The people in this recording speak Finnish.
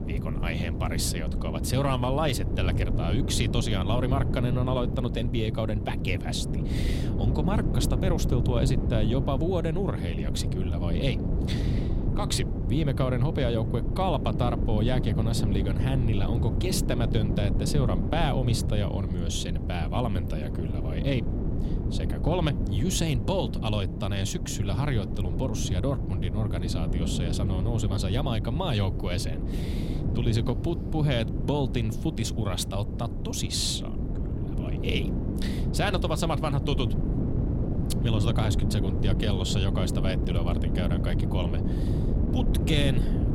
viikon aiheen parissa, jotka ovat seuraavanlaiset tällä kertaa. Yksi tosiaan Lauri Markkanen on aloittanut NBA-kauden väkevästi. Onko Markkasta perusteltua esittää jopa vuoden urheilijaksi, kyllä vai ei? Kaksi. Viime kauden hopeajoukkue Kalpa tarpoo jääkiekon SM-liigan hännillä. Onko kestämätöntä, että seuran pääomistaja on myös sen päävalmentaja, kyllä vai ei? Sekä kolme, Usain Bolt aloittaneen syksyllä harjoittelun Borussia Dortmundin organisaatiossa ja sanoo nousevansa Jamaikan maajoukkueeseen. Tulisiko put puheet Boltin futisurasta ottaa tosissaan kyllä vai ei? Säännöt ovat samat vanhat tutut. Meillä on 180 sekuntia kellossa. Jokaista väittelyä varten käydään kaikki kolme putkeen.